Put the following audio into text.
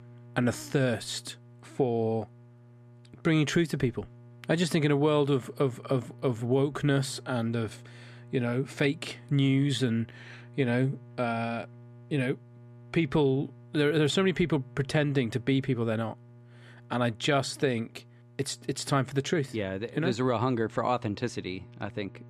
and a thirst for bringing truth to people. I just think in a world of, of, of, of wokeness and of you know fake news and you know uh, you know people there, there are so many people pretending to be people they're not. And I just think it's it's time for the truth. Yeah, th- you know? there's a real hunger for authenticity. I think